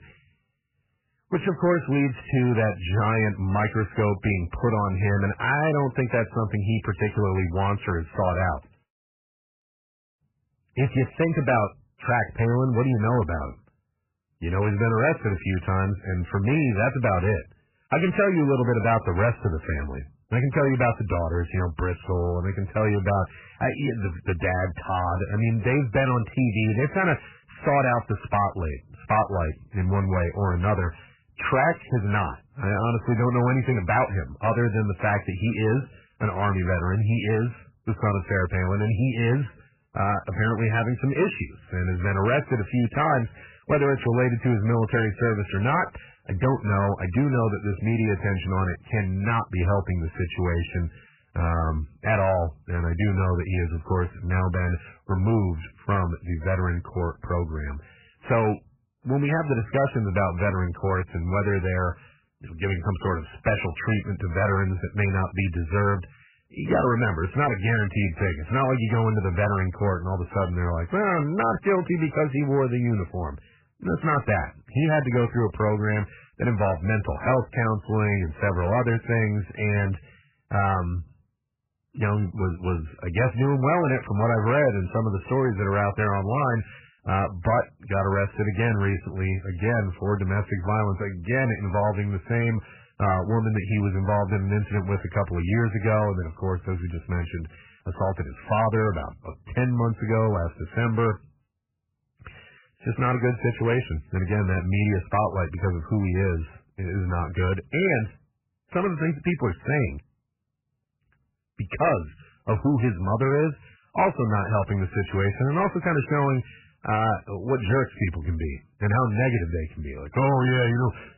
which of course leads to that giant microscope being put on him. And I don't think that's something he particularly wants or is sought out. If you think about Track Palin, what do you know about him? You know he's been arrested a few times, and for me that's about it. I can tell you a little bit about the rest of the family. I can tell you about the daughters, you know Bristol, and I can tell you about I, the, the dad Todd. I mean they've been on TV. They've kind of sought out the spotlight, spotlight in one way or another. Track has not. I honestly don't know anything about him other than the fact that he is an army veteran. He is the son of Sarah Palin, and he is. Uh, apparently, having some issues and has been arrested a few times. Whether it's related to his military service or not, I don't know. I do know that this media attention on it cannot be helping the situation um, at all. And I do know that he has, of course, now been removed from the veteran court program. So when we have the discussions about veteran courts and whether they're you know, giving some sort of special treatment to veterans that may not be deserved you gotta remember it's not a guaranteed thing it's not like you go into the veteran court and all of a sudden they're like well not guilty because he wore the uniform that's not that he had to go through a program that involved mental health counseling and several other things and um you know was was i guess doing well in it from what i've read and some of the stories that are out there online uh, but got arrested again recently again for domestic violence again involving the same a uh, woman that he was involved in an incident with a couple of years ago. And then, of course, as we just mentioned, assaulted his father about, about 10 months ago last December. It's just not a good situation. And again, that media spotlight because of who he is is not good. And some of the things that people are saying because of who his mother is also not helping the situation and also kind of showing uh, what jerks people can be. And how negative they can be, like, oh yeah, you know,